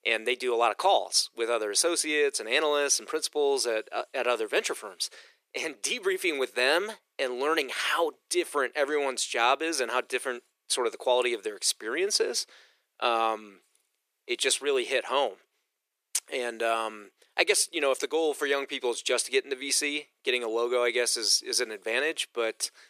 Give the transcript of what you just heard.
and they do a lot of calls with other associates and analysts and principals at uh, at other venture firms. and debriefing with them and learning how different everyone's job is and how different sort of the quality of their experience is. Um, it just really hit home, and um, I guess you know if the goal for young people is just to get into v c getting a logo i guess is is an advantage, but